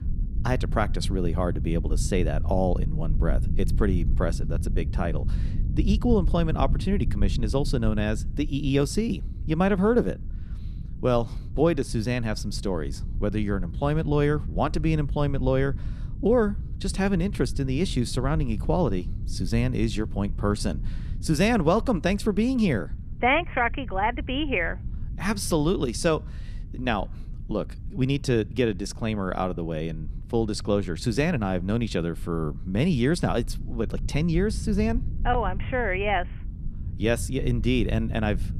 I had to practice really hard to be able to say that all in one breath. It's pretty impressive. That's a big title. The Equal Employment Opportunity Commission is also known as the EEOC. You might have heard of it. Well, boy, does Suzanne have some stories. Whether you're an employment lawyer, want to be an employment lawyer, or just have an interest in the issues surrounding equality, Suzanne is your point person. Suzanne, welcome. Thanks for being here. Thanks, Rocky. Glad to be here. Absolutely. So now, look, we need to get a disclaimer out of the way and full disclosure. Suzanne and I have known each other for many years now. It's what, like ten years, Suzanne? Oh, I'm sure, yes. Yes, yeah, indeed. And and I've